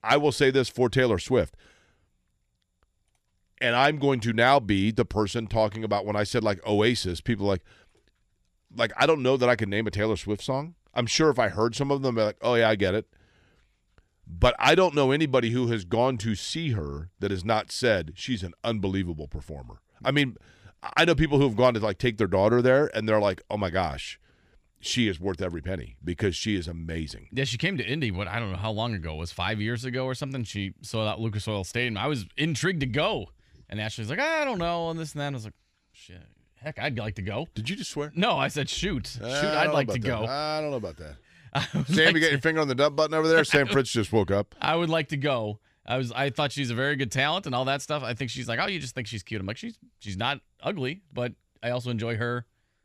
I will say this for Taylor Swift. And I'm going to now be the person talking about when I said like Oasis, people like, like I don't know that I could name a Taylor Swift song. I'm sure if I heard some of them, be like, oh yeah, I get it. But I don't know anybody who has gone to see her that has not said she's an unbelievable performer. I mean, I know people who have gone to like take their daughter there, and they're like, oh my gosh, she is worth every penny because she is amazing. Yeah, she came to Indy. What I don't know how long ago it was five years ago or something. She saw that Lucas Oil Stadium. I was intrigued to go. And Ashley's like, I don't know, and this and that. And I was like, Shit, heck, I'd like to go. Did you just swear? No, I said, shoot, uh, shoot, I'd like to that. go. I don't know about that. Sam, like you to- got your finger on the dub button over there. Sam would- Fritz just woke up. I would like to go. I was, I thought she's a very good talent and all that stuff. I think she's like, oh, you just think she's cute. I'm like, she's, she's not ugly, but I also enjoy her.